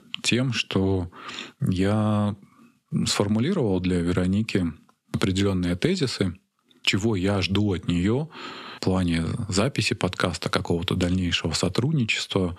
тем, что я сформулировал для Вероники определенные тезисы, чего я жду от нее в плане записи подкаста, какого-то дальнейшего сотрудничества,